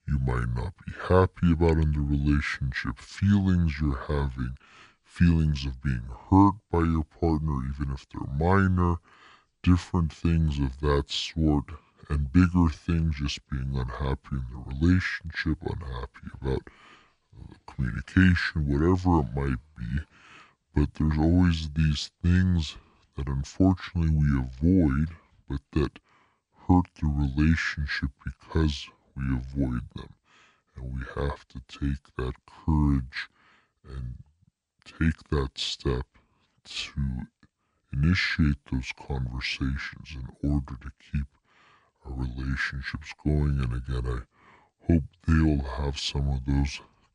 you might not be happy about in the relationship, feelings you're having, feelings of being hurt by your partner, even if they're minor, different things of that sort, and bigger things, just being unhappy in the relationship, unhappy about the communication, whatever it might be. But there's always these things that unfortunately we avoid, but that hurt the relationship because we avoid them. And we have to take that courage and take that step to. Initiate those conversations in order to keep our relationships going. And again, I hope they will have some of those